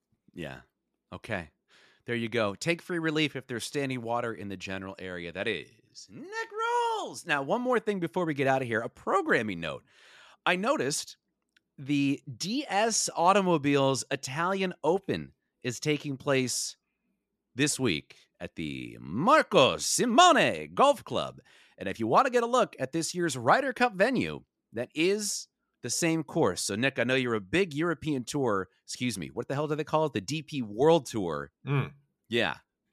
Yeah. Okay. There you go. Take free relief if there's standing water in the general area. That is neck rolls. Now, one more thing before we get out of here a programming note. I noticed the DS Automobiles Italian Open is taking place this week at the Marco Simone Golf Club. And if you want to get a look at this year's Ryder Cup venue, that is the same course so nick i know you're a big european tour excuse me what the hell do they call it the dp world tour mm. yeah